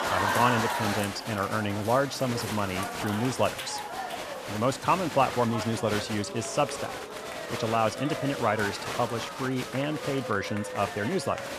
have uh, gone independent, and are earning large sums of money through newsletters. The most common platform these newsletters use is Substack, which allows independent writers to publish free and paid versions of their newsletter.